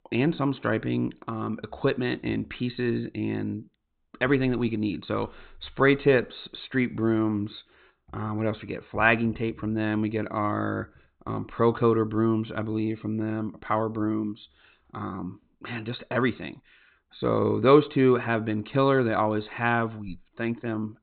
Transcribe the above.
and some striping um, equipment and pieces and. Everything that we can need. So, spray tips, street brooms, um, what else we get? Flagging tape from them. We get our um, Pro Coder brooms, I believe, from them, power brooms, um, man, just everything. So, those two have been killer. They always have. We thank them,